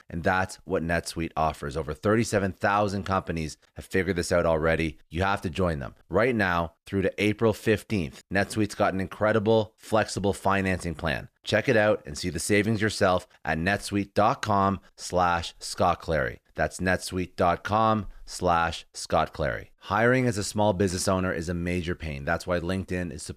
and that's what Netsuite offers. Over 37,000 companies have figured this out already. You have to join them right now through to April 15th. Netsuite's got an incredible, flexible financing plan. Check it out and see the savings yourself at netsuitecom Clary. That's netsuite.com. Slash Scott Clary. Hiring as a small business owner is a major pain. That's why LinkedIn is